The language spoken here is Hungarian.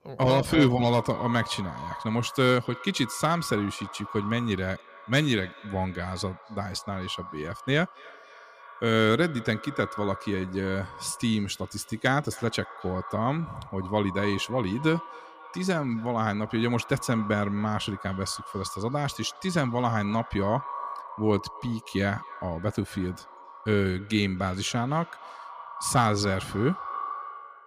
A, a fő vonalat megcsinálják. Na most, hogy kicsit számszerűsítsük, hogy mennyire van mennyire gáz a DICE-nál és a BF-nél. Redditen kitett valaki egy Steam statisztikát, ezt lecsekkoltam, hogy valide és valid. Tizenvalahány napja, ugye most december másodikán veszük fel ezt az adást, és tizenvalahány napja volt pékje a Battlefield ö, game bázisának, 100.000 fő,